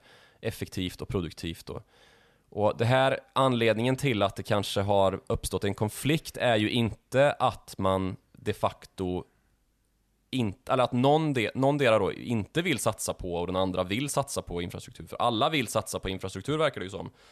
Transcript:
effektivt och produktivt då. Och det här anledningen till att det kanske har uppstått en konflikt är ju inte att man de facto inte, eller att någon del, någon delar då inte vill satsa på och den andra vill satsa på infrastruktur för alla vill satsa på infrastruktur verkar det ju som